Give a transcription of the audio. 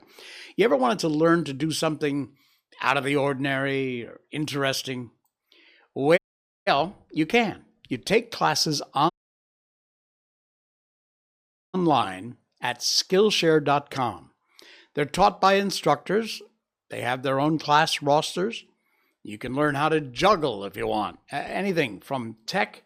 You ever wanted to learn to do something out of the ordinary or interesting? Well, you can. You take classes online at Skillshare.com. They're taught by instructors, they have their own class rosters. You can learn how to juggle if you want anything from tech,